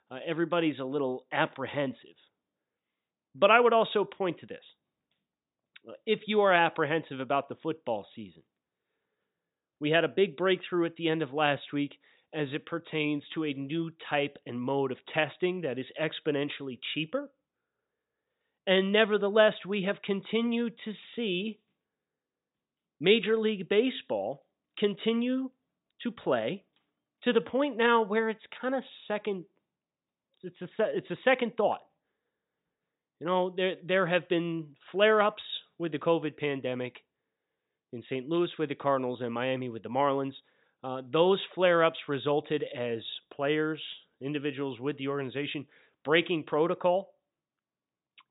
uh, everybody's a little apprehensive. But I would also point to this. If you are apprehensive about the football season, we had a big breakthrough at the end of last week as it pertains to a new type and mode of testing that is exponentially cheaper and nevertheless we have continued to see major league baseball continue to play to the point now where it's kind of second it's a, it's a second thought you know there there have been flare-ups with the covid pandemic in st louis with the cardinals and miami with the marlins uh, those flare-ups resulted as players individuals with the organization breaking protocol